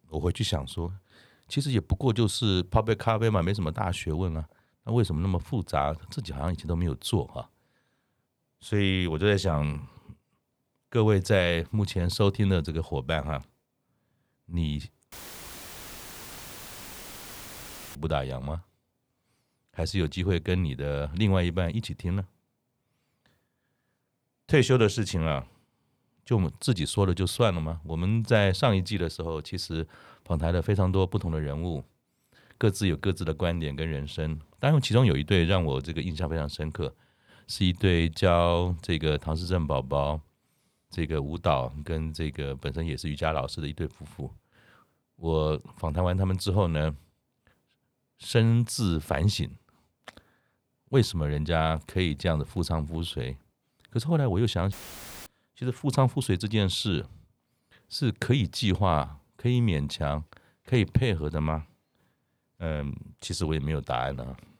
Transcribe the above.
我会去想说，其实也不过就是泡杯咖啡嘛，没什么大学问啊。那为什么那么复杂？自己好像以前都没有做哈、啊，所以我就在想，各位在目前收听的这个伙伴哈、啊，你不打烊》吗？还是有机会跟你的另外一半一起听呢？退休的事情啊，就我们自己说了就算了吗？我们在上一季的时候，其实访谈了非常多不同的人物，各自有各自的观点跟人生。当然其中有一对让我这个印象非常深刻，是一对教这个唐诗镇宝宝这个舞蹈跟这个本身也是瑜伽老师的一对夫妇。我访谈完他们之后呢，深自反省，为什么人家可以这样的富胀富水？可是后来我又想想，其实富胀富水这件事是可以计划、可以勉强、可以配合的吗？嗯，其实我也没有答案了、啊